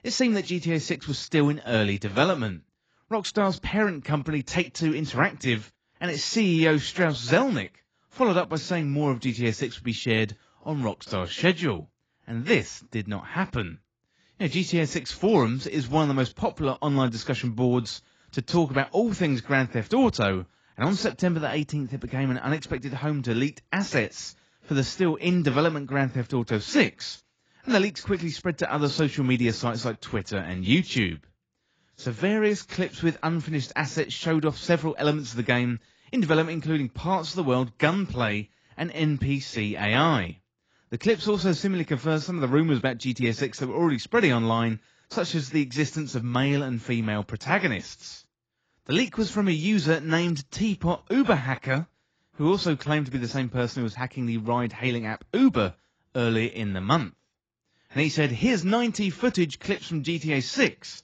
it seemed that GTA 6 was still in early development. Rockstar's parent company, Take Two Interactive, and its CEO, Strauss Zelnick, followed up by saying more of GTA 6 would be shared on Rockstar's schedule and this did not happen you know, gta 6 forums is one of the most popular online discussion boards to talk about all things grand theft auto and on september the 18th it became an unexpected home to leaked assets for the still in development grand theft auto 6 and the leaks quickly spread to other social media sites like twitter and youtube so various clips with unfinished assets showed off several elements of the game in development including parts of the world gunplay and npc ai the clips also similarly confirm some of the rumours about GTA 6 that were already spreading online, such as the existence of male and female protagonists. The leak was from a user named Teapot Uber Hacker, who also claimed to be the same person who was hacking the ride hailing app Uber earlier in the month. And he said, Here's 90 footage clips from GTA 6.